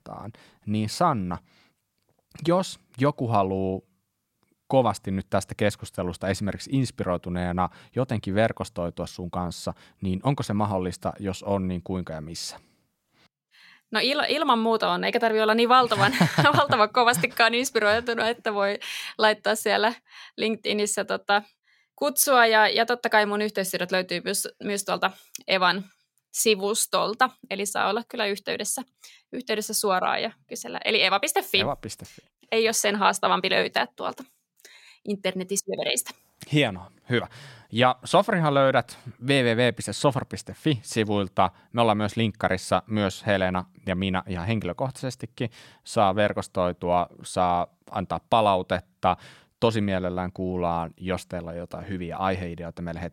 niin Sanna, jos joku haluaa kovasti nyt tästä keskustelusta esimerkiksi inspiroituneena jotenkin verkostoitua sun kanssa, niin onko se mahdollista, jos on, niin kuinka ja missä? No il- ilman muuta on, eikä tarvitse olla niin valtavan, valtavan kovastikaan inspiroitunut, että voi laittaa siellä LinkedInissä tota kutsua, ja, ja totta kai mun yhteissidot löytyy myös tuolta Evan sivustolta, eli saa olla kyllä yhteydessä yhteydessä suoraan ja kysellä, eli eva.fi, Eva. ei ole sen haastavampi löytää tuolta internetin Hieno, Hienoa, hyvä. Ja Sofrihan löydät wwwsoforfi sivuilta Me ollaan myös linkkarissa, myös Helena ja minä ihan henkilökohtaisestikin. Saa verkostoitua, saa antaa palautetta. Tosi mielellään kuullaan, jos teillä on jotain hyviä aiheideoita me